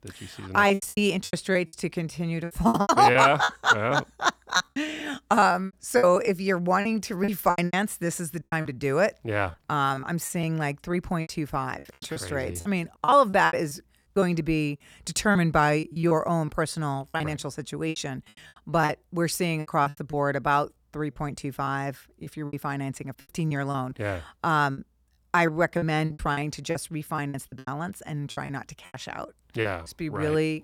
that you see? The- I see interest rates to continue to fall. yeah. yeah. um, so if you're wanting to refinance, this is the time to do it. Yeah. Um, I'm seeing like 3.25 That's interest crazy. rates. I mean, all of that is going to be determined by your own personal financial right. situation. But we're seeing across the board about 3.25 if you're refinancing a 15 year loan. Yeah. Um, I recommend trying to just refinance the balance and try not to cash out. Yeah, just be right. really,